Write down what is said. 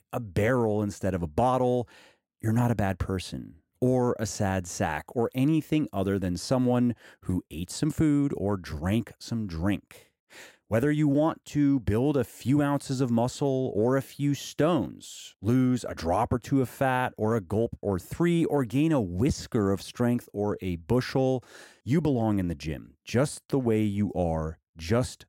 a barrel instead of a bottle, you're not a bad person. Or a sad sack, or anything other than someone who ate some food or drank some drink. Whether you want to build a few ounces of muscle or a few stones, lose a drop or two of fat, or a gulp or three, or gain a whisker of strength or a bushel, you belong in the gym, just the way you are, just